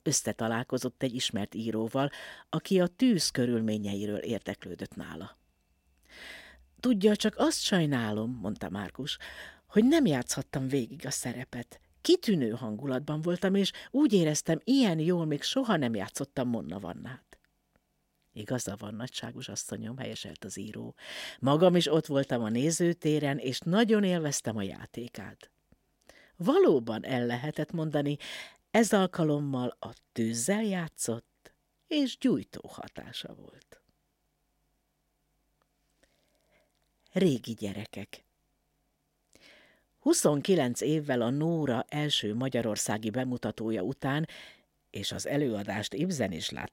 összetalálkozott egy ismert íróval, aki a tűz körülményeiről érteklődött nála. Tudja, csak azt sajnálom, mondta Márkus, hogy nem játszhattam végig a szerepet. Kitűnő hangulatban voltam, és úgy éreztem, ilyen jól még soha nem játszottam mondna Vannát. Igaza van, nagyságos asszonyom, helyeselt az író. Magam is ott voltam a nézőtéren, és nagyon élveztem a játékát valóban el lehetett mondani, ez alkalommal a tűzzel játszott, és gyújtó hatása volt. Régi gyerekek 29 évvel a Nóra első magyarországi bemutatója után, és az előadást Ibzen is